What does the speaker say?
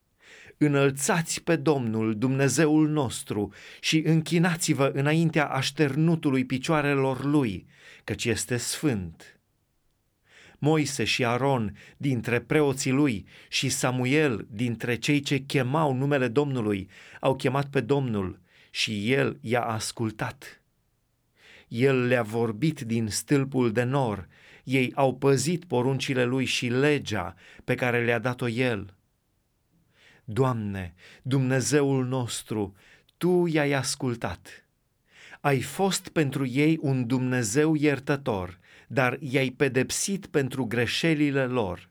Înălțați pe Domnul, Dumnezeul nostru, și închinați-vă înaintea așternutului picioarelor lui, căci este sfânt. Moise și Aron, dintre preoții lui, și Samuel, dintre cei ce chemau numele Domnului, au chemat pe Domnul și el i-a ascultat. El le-a vorbit din stâlpul de nor, ei au păzit poruncile lui și legea pe care le-a dat-o el. Doamne, Dumnezeul nostru, tu i-ai ascultat. Ai fost pentru ei un Dumnezeu iertător, dar i-ai pedepsit pentru greșelile lor.